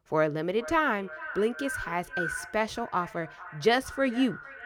for a limited time, Blinkist has a special offer just for you